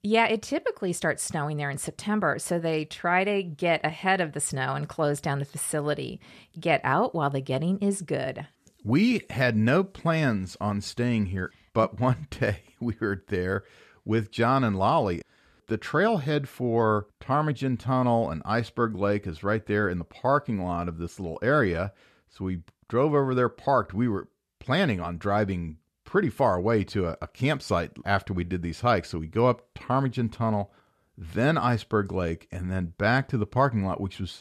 Yeah, it typically starts snowing there in September, so they try to get ahead of the snow and close down the facility. Get out while the getting is good. We had no plans on staying here, but one day we were there with John and Lolly. The trailhead for Tarmagen Tunnel and Iceberg Lake is right there in the parking lot of this little area. So we drove over there, parked. We were planning on driving pretty far away to a, a campsite after we did these hikes. So we go up Tarmagen Tunnel, then Iceberg Lake, and then back to the parking lot, which was,